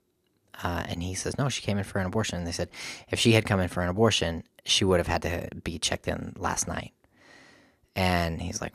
uh, and he says, "No, she came in for an abortion." And They said if she had come in for an abortion, she would have had to be checked in last night. And he's